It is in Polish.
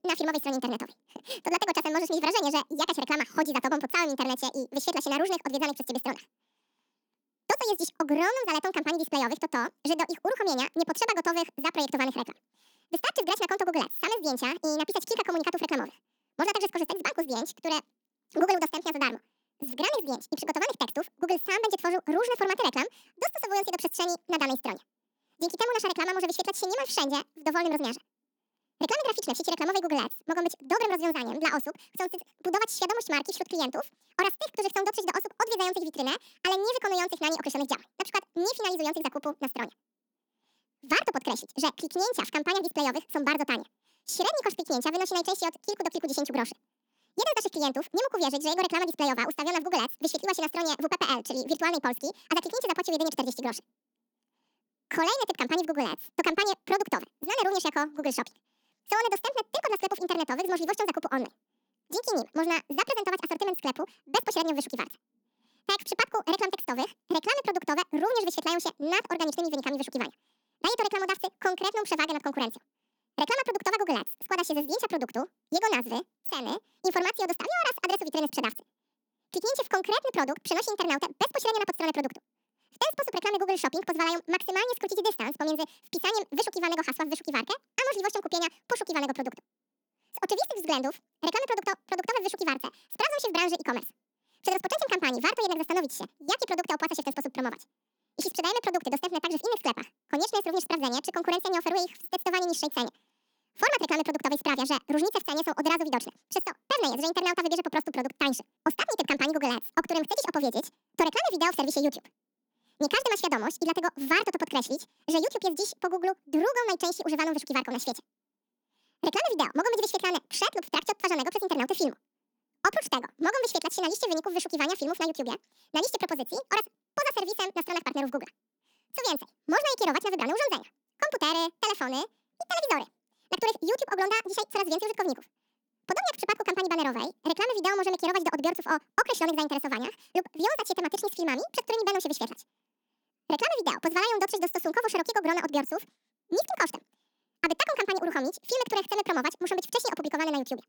na firmowej stronie internetowej. To dlatego czasem możesz mieć wrażenie, że jakaś reklama chodzi za tobą po całym internecie i wyświetla się na różnych odwiedzanych przez ciebie stronach. To, co jest dziś ogromną zaletą kampanii displayowych, to to, że do ich uruchomienia nie potrzeba gotowych, zaprojektowanych reklam. Wystarczy wgrać na konto Google Ads same zdjęcia i napisać kilka komunikatów reklamowych. Można także skorzystać z banku zdjęć, które Google udostępnia za darmo. Z wgranych zdjęć i przygotowanych tekstów, Google sam będzie tworzył różne formaty reklam, dostosowując je do przestrzeni na danej stronie. Dzięki temu nasza reklama może wyświetlać się niemal wszędzie, w dowolnym rozmiarze. Reklamy graficzne w sieci reklamowej Google Ads mogą być dobrym rozwiązaniem dla osób chcących budować świadomość marki wśród klientów oraz tych, którzy chcą dotrzeć do osób odwiedzających witrynę, ale nie wykonujących na niej określonych działań, na przykład nie finalizujących zakupu na stronie Warto podkreślić, że kliknięcia w kampaniach displayowych są bardzo tanie. Średni koszt kliknięcia wynosi najczęściej od kilku do kilkudziesięciu groszy. Jeden z naszych klientów nie mógł uwierzyć, że jego reklama displayowa ustawiona w Google Ads wyświetliła się na stronie wp.pl, czyli wirtualnej Polski, a za kliknięcie zapłacił jedynie 40 groszy. Kolejny typ kampanii w Google Ads to kampanie produktowe. Znane również jako Google Shopping. Są one dostępne tylko dla sklepów internetowych z możliwością zakupu online. Dzięki nim można zaprezentować asortyment sklepu bezpośrednio w wyszukiwarce. Tak jak w przypadku reklam tekstowych, reklamy produktowe również wyświetlają się nad organicznymi wynikami wyszukiwania. Daje to reklamodawcy konkretną przewagę nad konkurencją. Reklama produktowa Google Ads składa się ze zdjęcia produktu, jego nazwy, ceny, informacji o dostawie oraz adresu witryny sprzedawcy. Kliknięcie w konkretny produkt przynosi internautę bezpośrednio na podstronę produktu. W ten sposób reklamy Google Shopping pozwalają maksymalnie skrócić dystans pomiędzy wpisaniem wyszukiwanego hasła w wyszukiwarkę a możliwością kupienia poszukiwanego produktu. Z oczywistych względów reklamy produkto- produktowe w wyszukiwarce sprawdzą się w branży e-commerce. Przed rozpoczęciem kampanii warto jednak zastanowić się, jakie produkty opłaca się w ten sposób promować. Jeśli sprzedajemy produkty dostępne także w innych sklepach, konieczne jest również sprawdzenie, czy konkurencja nie oferuje ich w zdecydowanie niższej cenie. Format reklamy produktowej sprawia, że różnice w cenie są od razu widoczne, przez co Pewne jest, że internauta wybierze po prostu produkt tańszy. Ostatni typ kampanii Google Ads, o którym chcę dziś opowiedzieć, to reklamy wideo w serwisie YouTube. Nie każdy ma świadomość i dlatego warto to podkreślić, że YouTube jest dziś po Google drugą najczęściej używaną wyszukiwarką na świecie. Reklamy wideo mogą być wyświetlane przed lub w trakcie odtwarzanego przez internautę filmu. Oprócz tego mogą wyświetlać się na liście wyników wyszukiwania filmów na YouTube, na liście propozycji oraz poza serwisem na stronach partnerów Google. Co więcej, można je kierować na wybrane urządzenia komputery, telefony i telewizory, na których YouTube ogląda dzisiaj coraz więcej użytkowników. Podobnie jak w przypadku kampanii banerowej, reklamy wideo możemy kierować do odbiorców o określonych zainteresowaniach lub wiązać je tematycznie z filmami, przed którymi będą się wyświetlać. Reklamy wideo pozwalają dotrzeć do stosunkowo szerokiego grona odbiorców niskim kosztem. Aby taką kampanię uruchomić, filmy, które chcemy promować, muszą być wcześniej opublikowane na YouTubie.